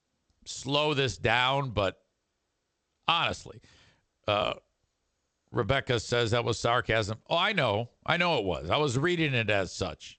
slow this down. But honestly, uh, Rebecca says that was sarcasm. Oh, I know, I know it was. I was reading it as such.